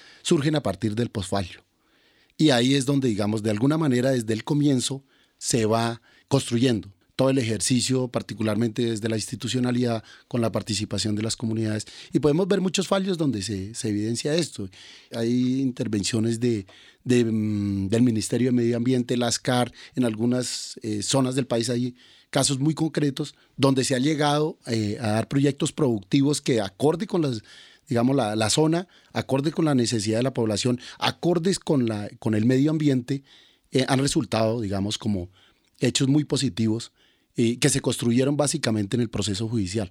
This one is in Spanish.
surgen a partir del postfallo. Y ahí es donde, digamos, de alguna manera desde el comienzo se va construyendo todo el ejercicio, particularmente desde la institucionalidad con la participación de las comunidades. Y podemos ver muchos fallos donde se, se evidencia esto. Hay intervenciones de, de, mm, del Ministerio de Medio Ambiente, lascar en algunas eh, zonas del país ahí casos muy concretos donde se ha llegado eh, a dar proyectos productivos que acorde con las digamos la, la zona, acorde con la necesidad de la población, acordes con la con el medio ambiente eh, han resultado, digamos como hechos muy positivos y eh, que se construyeron básicamente en el proceso judicial